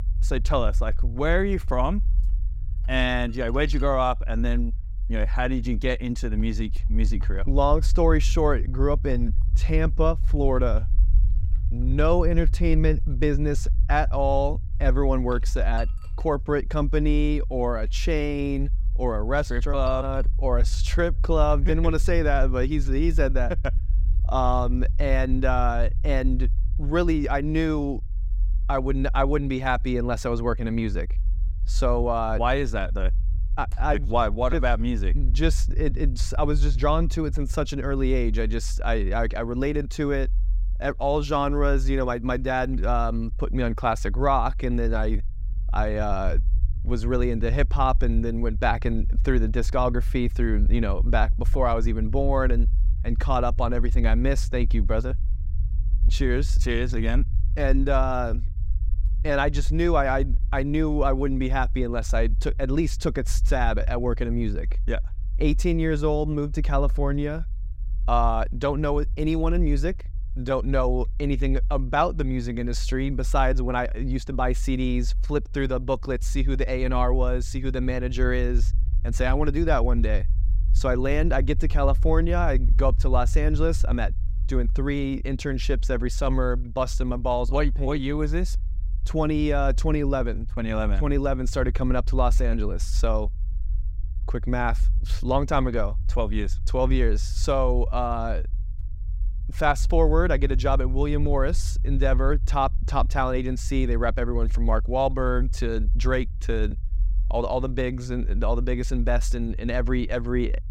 so tell us like where are you from and yeah you know, where'd you grow up and then you know how did you get into the music music career long story short grew up in Tampa Florida no entertainment business at all. Everyone works at corporate company or a chain or a restaurant or a strip club. Didn't want to say that, but he's he said that. um, and uh, and really I knew I wouldn't I wouldn't be happy unless I was working in music. So uh, why is that though? I, I like why what it, about music? Just it, it's I was just drawn to it since such an early age. I just I, I, I related to it at all genres you know my, my dad um, put me on classic rock and then i i uh, was really into hip hop and then went back and through the discography through you know back before i was even born and, and caught up on everything i missed thank you brother cheers cheers again and uh, and i just knew I, I i knew i wouldn't be happy unless i took, at least took a stab at, at working in music yeah 18 years old moved to california uh, don't know anyone in music don't know anything about the music industry besides when I used to buy CDs, flip through the booklets, see who the A&R was, see who the manager is, and say, I want to do that one day. So I land, I get to California, I go up to Los Angeles, I'm at doing three internships every summer, busting my balls. What, what year was this? 20, uh, 2011. 2011. 2011, started coming up to Los Angeles. So, quick math, long time ago. 12 years. 12 years. So, uh... Fast forward, I get a job at William Morris Endeavor, top top talent agency. They rep everyone from Mark Wahlberg to Drake to all, all the bigs and all the biggest and best in, in every every